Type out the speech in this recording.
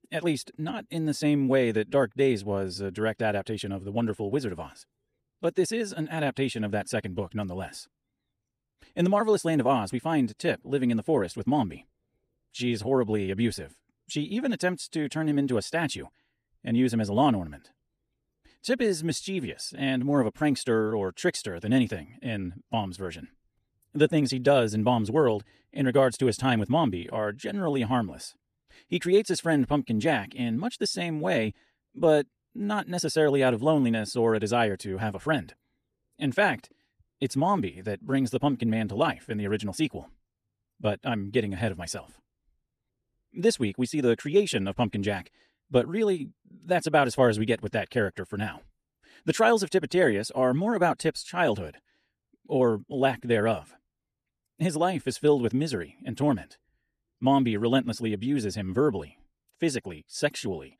at least not in the same way that Dark Days was a direct adaptation of The Wonderful Wizard of Oz. But this is an adaptation of that second book, nonetheless. In The Marvelous Land of Oz, we find Tip living in the forest with Mombi. She's horribly abusive. She even attempts to turn him into a statue and use him as a lawn ornament. Tip is mischievous and more of a prankster or trickster than anything in Baum's version. The things he does in Baum's world in regards to his time with Mombie are generally harmless. He creates his friend Pumpkin Jack in much the same way, but not necessarily out of loneliness or a desire to have a friend. In fact, it's Mombi that brings the Pumpkin Man to life in the original sequel. But I'm getting ahead of myself. This week we see the creation of Pumpkin Jack, but really, that's about as far as we get with that character for now. The trials of Tipitarius are more about Tip's childhood. Or lack thereof. His life is filled with misery and torment. Mombi relentlessly abuses him verbally, physically, sexually,